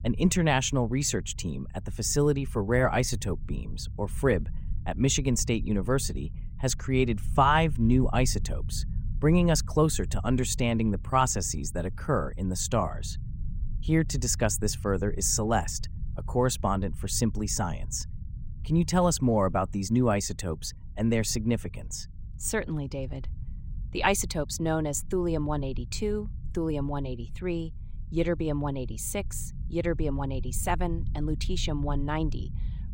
An international research team at the Facility for Rare Isotope Beams, or FRIB, at Michigan State University has created five new isotopes, bringing us closer to understanding the processes that occur in the stars. Here to discuss this further is Celeste, a correspondent for Simply Science. Can you tell us more about these new isotopes and their significance? Certainly, David. The isotopes known as thulium 182, thulium 183, Ytterbium 186, Ytterbium 187, and Lutetium 190